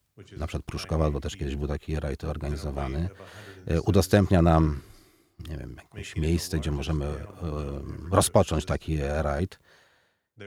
na przykład Pruszkowa, bo też kiedyś był taki rajd organizowany, udostępnia nam, nie wiem, jakieś miejsce, gdzie możemy rozpocząć taki rajd